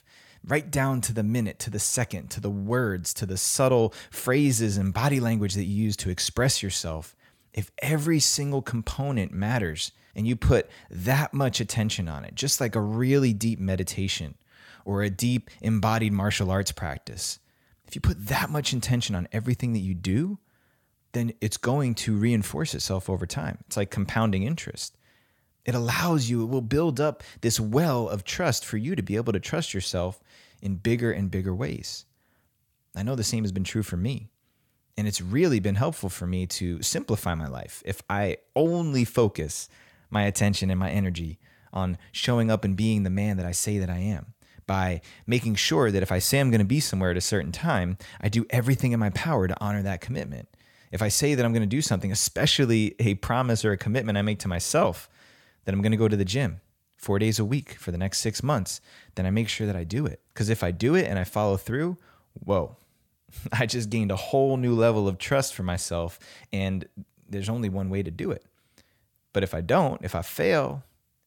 right down to the minute, to the second, to the words, to the subtle phrases and body language that you use to express yourself, if every single component matters and you put that much attention on it, just like a really deep meditation or a deep embodied martial arts practice. If you put that much intention on everything that you do, then it's going to reinforce itself over time. It's like compounding interest. It allows you, it will build up this well of trust for you to be able to trust yourself in bigger and bigger ways. I know the same has been true for me. And it's really been helpful for me to simplify my life if I only focus my attention and my energy on showing up and being the man that I say that I am. By making sure that if I say I'm gonna be somewhere at a certain time, I do everything in my power to honor that commitment. If I say that I'm gonna do something, especially a promise or a commitment I make to myself, that I'm gonna to go to the gym four days a week for the next six months, then I make sure that I do it. Because if I do it and I follow through, whoa, I just gained a whole new level of trust for myself. And there's only one way to do it. But if I don't, if I fail,